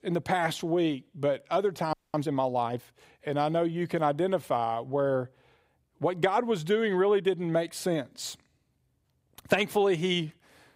in the past week, but other times in my life, and I know you can identify where what God was doing really didn't make sense. Thankfully, He